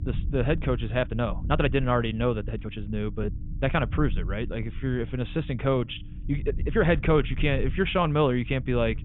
the the head coaches have to know not that I didn't already know that the head coaches knew but that kind of proves it right like if you're if an assistant coach you if you're a head coach you can't if you're Sean Miller you can't be like,